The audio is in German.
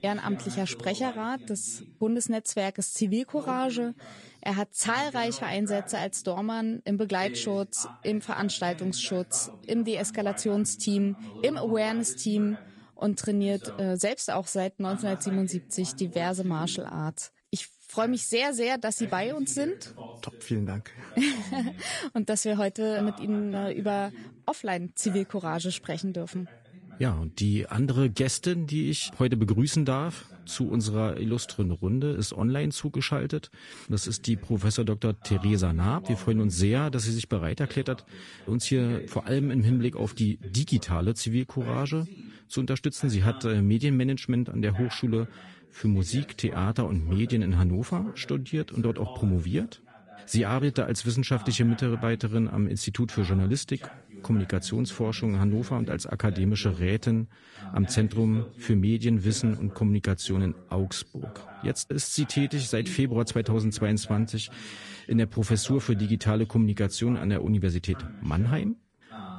ehrenamtlicher Sprecherrat des Bundesnetzwerkes Zivilcourage. Er hat zahlreiche Einsätze als Dormann im Begleitschutz, im Veranstaltungsschutz, im Deeskalationsteam, im Awareness Team und trainiert äh, selbst auch seit 1977 diverse Martial Arts. Ich freue mich sehr, sehr, dass Sie bei uns sind. Top, vielen Dank. und dass wir heute mit Ihnen äh, über Offline Zivilcourage sprechen dürfen. Ja, und die andere Gästin, die ich heute begrüßen darf zu unserer illustren Runde, ist online zugeschaltet. Das ist die Professor Dr. Theresa Naab. Wir freuen uns sehr, dass sie sich bereit erklärt hat, uns hier vor allem im Hinblick auf die digitale Zivilcourage zu unterstützen. Sie hat Medienmanagement an der Hochschule für Musik, Theater und Medien in Hannover studiert und dort auch promoviert. Sie arbeitete als wissenschaftliche Mitarbeiterin am Institut für Journalistik, Kommunikationsforschung in Hannover und als akademische Rätin am Zentrum für Medienwissen und Kommunikation in Augsburg. Jetzt ist sie tätig seit Februar 2022 in der Professur für digitale Kommunikation an der Universität Mannheim.